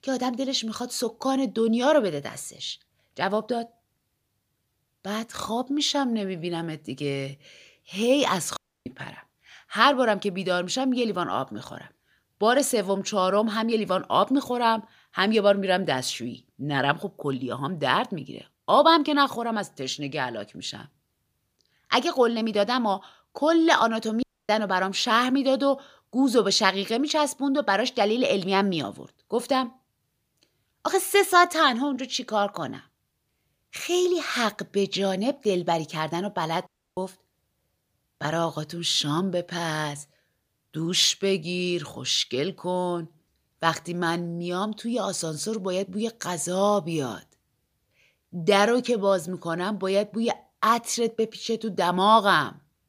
که آدم دلش میخواد سکان دنیا رو بده دستش جواب داد بعد خواب میشم نمیبینم دیگه هی hey, از خواب میپرم هر بارم که بیدار میشم یه لیوان آب میخورم بار سوم چهارم هم یه لیوان آب میخورم هم یه بار میرم دستشویی نرم خب کلیه هم درد میگیره آبم که نخورم از تشنگی علاک میشم اگه قول نمیدادم و کل آناتومی بدن رو برام شهر میداد و گوز و به شقیقه میچسبوند و براش دلیل علمی هم میآورد گفتم آخه سه ساعت تنها رو چیکار کنم خیلی حق به جانب دلبری کردن و بلد گفت برای آقاتون شام بپز دوش بگیر خوشگل کن وقتی من میام توی آسانسور باید بوی غذا بیاد درو که باز میکنم باید بوی عطرت بپیچه تو دماغم